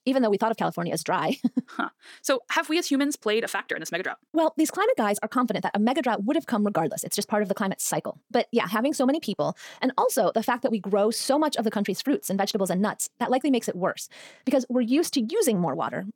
Even though we thought of California as dry. huh. So, have we as humans played a factor in this mega drought? Well, these climate guys are confident that a mega drought would have come regardless. It's just part of the climate cycle. But yeah, having so many people, and also the fact that we grow so much of the country's fruits and vegetables and nuts, that likely makes it worse. Because we're used to using more water,